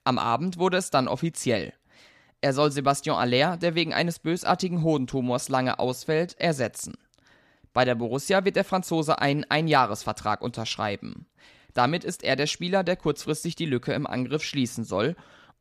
am Abend wurde es dann offiziell. Er soll Sebastian Allaire, der wegen eines bösartigen Hodentumors lange ausfällt, ersetzen. Bei der Borussia wird der Franzose einen Einjahresvertrag unterschreiben. Damit ist er der Spieler, der kurzfristig die Lücke im Angriff schließen soll